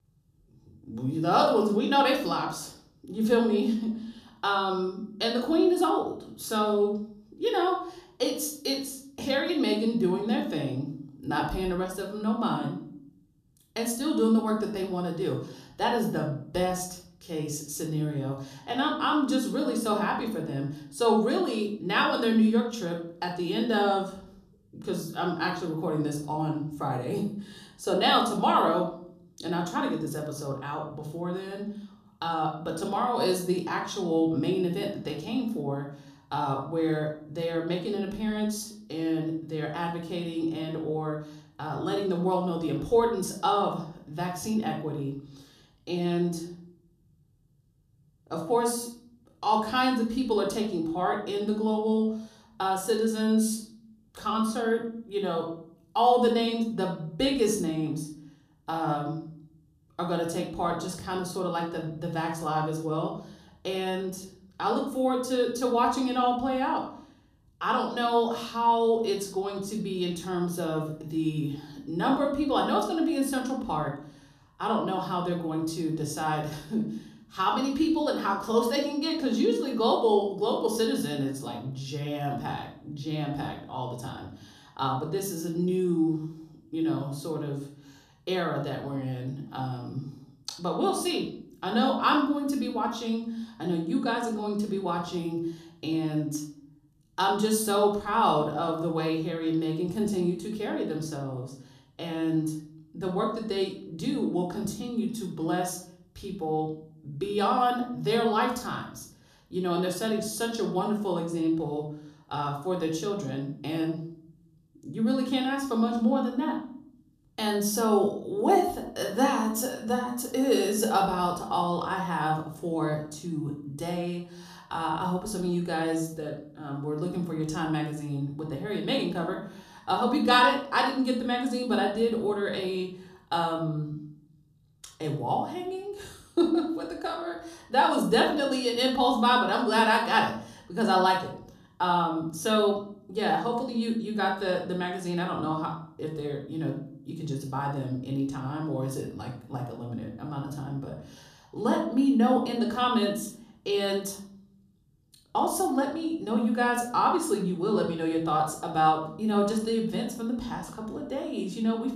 We, the other ones we know they flops. You feel me? Um, And the queen is old, so you know it's it's Harry and Meghan doing their thing, not paying the rest of them no mind, and still doing the work that they want to do. That is the best case scenario, and I'm I'm just really so happy for them. So really, now on their New York trip at the end of because I'm actually recording this on Friday, so now tomorrow and I'll try to get this episode out before then, uh, but tomorrow is the actual main event that they came for uh, where they are making an appearance and they're advocating and or uh, letting the world know the importance of vaccine equity. And, of course, all kinds of people are taking part in the Global uh, Citizens Concert. You know, all the names, the biggest names, um, are going to take part just kind of sort of like the the vax live as well and i look forward to to watching it all play out i don't know how it's going to be in terms of the number of people i know it's going to be in central park i don't know how they're going to decide how many people and how close they can get because usually global global citizen is like jam packed jam packed all the time uh, but this is a new you know sort of Era that we're in. Um, but we'll see. I know I'm going to be watching. I know you guys are going to be watching. And I'm just so proud of the way Harry and Meghan continue to carry themselves. And the work that they do will continue to bless people beyond their lifetimes. You know, and they're setting such a wonderful example uh, for their children. And you really can't ask for much more than that. And so with that, that is about all I have for today. Uh, I hope some of you guys that um, were looking for your Time magazine with the Harriet Megan cover, I hope you got it. I didn't get the magazine, but I did order a um, a wall hanging with the cover. That was definitely an impulse buy, but I'm glad I got it because I like it. Um, so yeah, hopefully you you got the the magazine. I don't know how if they're you know you can just buy them anytime or is it like like a limited amount of time but let me know in the comments and also let me know you guys obviously you will let me know your thoughts about you know just the events from the past couple of days you know we